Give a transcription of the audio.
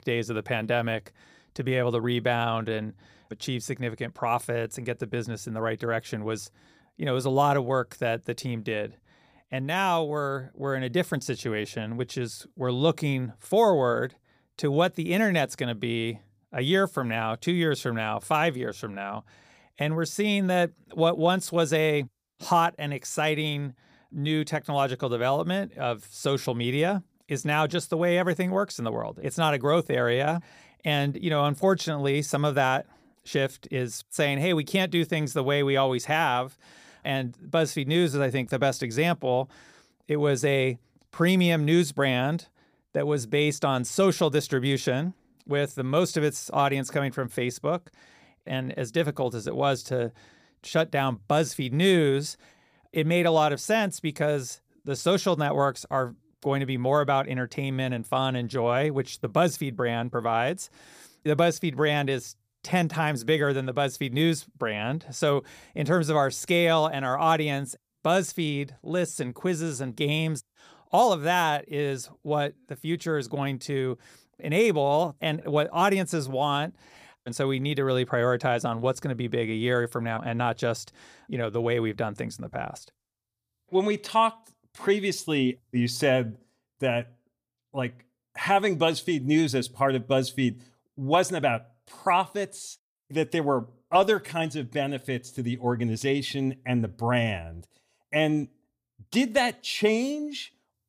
days of the pandemic to be able to rebound and achieve significant profits and get the business in the right direction was, you know, it was a lot of work that the team did and now we're we're in a different situation which is we're looking forward to what the internet's going to be a year from now, 2 years from now, 5 years from now and we're seeing that what once was a hot and exciting new technological development of social media is now just the way everything works in the world. It's not a growth area and you know unfortunately some of that shift is saying hey we can't do things the way we always have and BuzzFeed News is, I think, the best example. It was a premium news brand that was based on social distribution, with the most of its audience coming from Facebook. And as difficult as it was to shut down BuzzFeed News, it made a lot of sense because the social networks are going to be more about entertainment and fun and joy, which the BuzzFeed brand provides. The BuzzFeed brand is 10 times bigger than the BuzzFeed News brand. So in terms of our scale and our audience, BuzzFeed lists and quizzes and games, all of that is what the future is going to enable and what audiences want. And so we need to really prioritize on what's going to be big a year from now and not just, you know, the way we've done things in the past. When we talked previously, you said that like having BuzzFeed News as part of BuzzFeed wasn't about Profits, that there were other kinds of benefits to the organization and the brand. And did that change?